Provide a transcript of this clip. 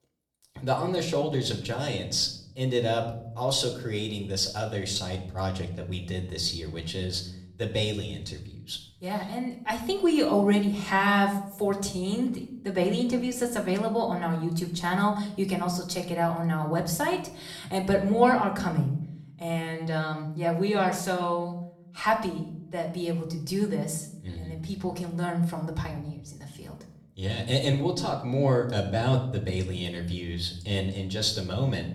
the on the shoulders of Giants ended up also creating this other side project that we did this year, which is, the bailey interviews yeah and i think we already have 14th the bailey interviews that's available on our youtube channel you can also check it out on our website and but more are coming and um, yeah we are so happy that be able to do this mm-hmm. and then people can learn from the pioneers in the field yeah and, and we'll talk more about the bailey interviews in in just a moment